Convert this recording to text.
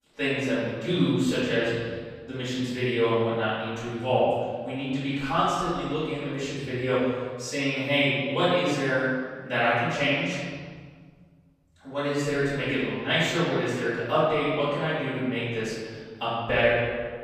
things that we do, such as the missions video and whatnot, need to evolve. We need to be constantly looking at the missions video, seeing, hey, what is there that I can change? What is there to make it look nicer? What is there to update? What can I do to make this a better,